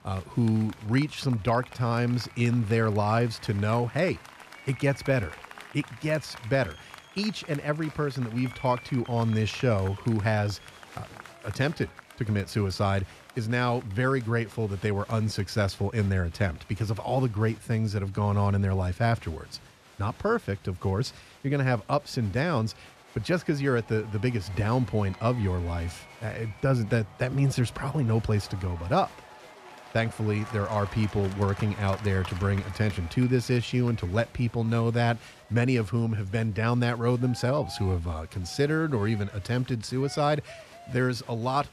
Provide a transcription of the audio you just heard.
uh, who reach some dark times in their lives to know hey, it gets better. It gets better. Each and every person that we've talked to on this show who has uh, attempted to commit suicide is now very grateful that they were unsuccessful in their attempt because of all the great things that have gone on in their life afterwards. Not perfect, of course. You're going to have ups and downs, but just cuz you're at the, the biggest down point of your life, it doesn't that that means there's probably no place to go but up. Thankfully, there are people working out there to bring attention to this issue and to let people know that many of whom have been down that road themselves, who have uh, considered or even attempted suicide. There's a lot